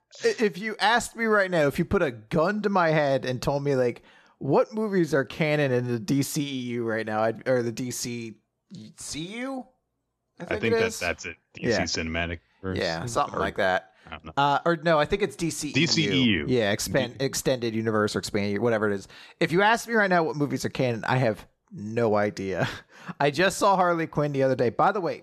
I, if you asked me right now, if you put a gun to my head and told me, like, what movies are canon in the DCEU right now, or the DCCU? I think, I think it is. That, that's it. DC yeah. Cinematic. Yeah, something or- like that. I don't know. Uh Or no, I think it's DC EU. Yeah, expand D- extended universe or expand whatever it is. If you ask me right now what movies are canon, I have no idea. I just saw Harley Quinn the other day. By the way,